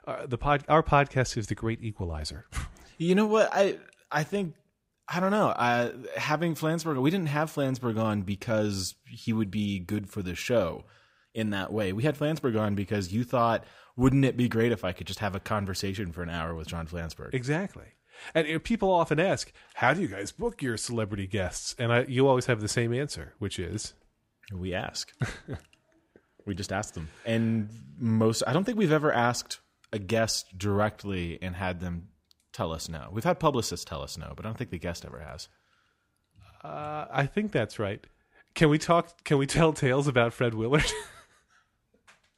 the pod, our podcast is the great equalizer. you know what? I, I think, I don't know. I, having Flansburg, we didn't have Flansburg on because he would be good for the show in that way. We had Flansburg on because you thought, wouldn't it be great if i could just have a conversation for an hour with john Flansburg? exactly and people often ask how do you guys book your celebrity guests and I, you always have the same answer which is we ask we just ask them and most i don't think we've ever asked a guest directly and had them tell us no we've had publicists tell us no but i don't think the guest ever has uh, i think that's right can we talk can we tell tales about fred willard